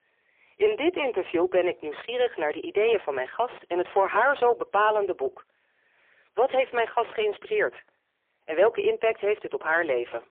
In dit interview ben ik nieuwsgierig naar de ideeën van mijn gast en het voor haar zo bepalende boek. Wat heeft mijn gast geïnspireerd en welke impact heeft dit op haar leven?